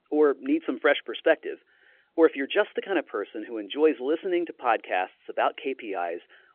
or need some fresh perspective, or, if you're just the kind of person who enjoys listening to podcasts about KPIs